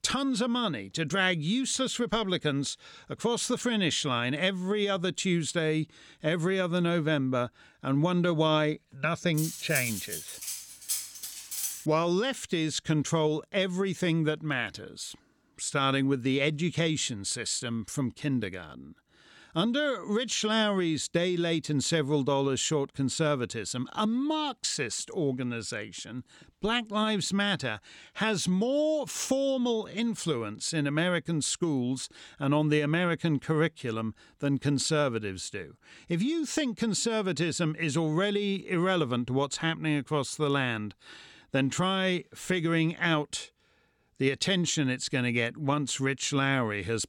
Tons of money to drag useless Republicans across the finish line every other Tuesday, every other November, and wonder why nothing changes. While lefties control everything that matters, starting with the education system from kindergarten. Under Rich Lowry's day late and several dollars short conservatism, a Marxist organization, Black Lives Matter, has more formal influence in American schools and on the American curriculum than conservatives do. If you think conservatism is already irrelevant to what's happening across the land, then try figuring out the attention it's going to get once Rich Lowry has